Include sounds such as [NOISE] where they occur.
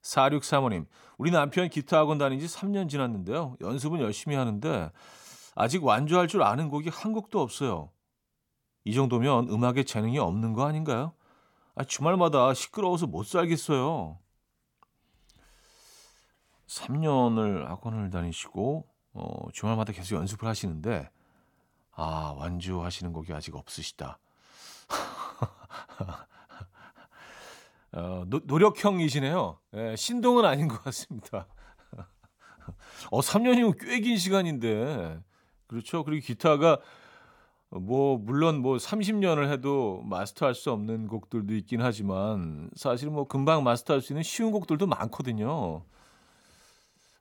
4635님 우리 남편 기타 학원 다닌지 3년 지났는데요 연습은 열심히 하는데 아직 완주할 줄 아는 곡이 한 곡도 없어요 이 정도면 음악에 재능이 없는 거 아닌가요? 주말마다 시끄러워서 못 살겠어요 3년을 학원을 다니시고 어, 주말마다 계속 연습을 하시는데 아, 완주하시는 곡이 아직 없으시다. [LAUGHS] 어, 노, 노력형이시네요. 네, 신동은 아닌 것 같습니다. [LAUGHS] 어, 3년이면 꽤긴 시간인데. 그렇죠. 그리고 기타가 뭐 물론 뭐 30년을 해도 마스터할 수 없는 곡들도 있긴 하지만 사실 뭐 금방 마스터할 수 있는 쉬운 곡들도 많거든요.